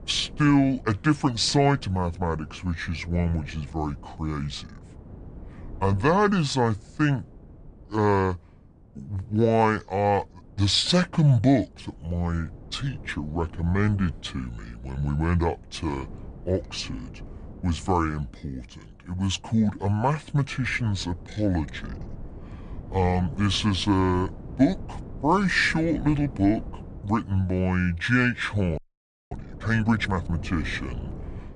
still a different side to mathematics which is one which is very creative and that is, I think, uh, why our, the second book that my teacher recommended to me when we went up to Oxford was very important. It was called A Mathematician's Apology. Um, this is a book, very short little book, written by G. H. Hardy, a Cambridge mathematician